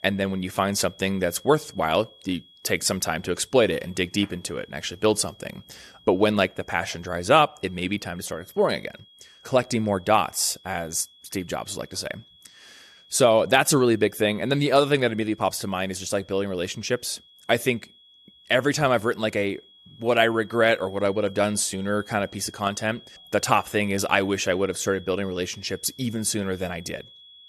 and then when you find something that's worthwhile you take some time to exploit it and dig deep into it and actually build something but when like the passion dries up it may be time to start exploring again collecting more dots as steve jobs would like to say so that's a really big thing and then the other thing that immediately pops to mind is just like building relationships i think Every time I've written like a what I regret or what I would have done sooner kind of piece of content, the top thing is I wish I would have started building relationships even sooner than I did.